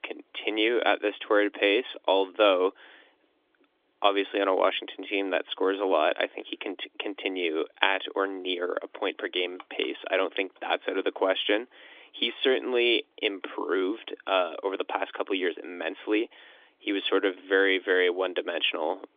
continue at this torrid pace although obviously on a washington team that scores a lot i think he can t- continue at or near a point per game pace i don't think that's out of the question he's certainly improved uh, over the past couple years immensely he was sort of very, very one dimensional